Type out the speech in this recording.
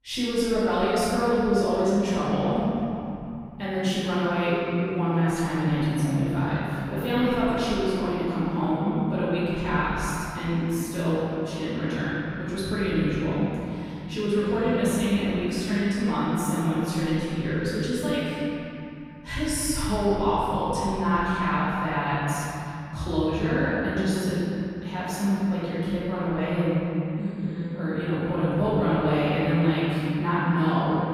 She was a rebellious girl who was always in trouble. And then she'd run away one last time in 1975. The family thought that she was going to come home, but a week passed and still she didn't return, which was pretty unusual. She was reported missing, and weeks turn into months, and months turn into years, which is like, that is so awful to not have that closure and just to have some, like your kid run away and, mm-hmm. or, you know, quote unquote run away and then, like, not know,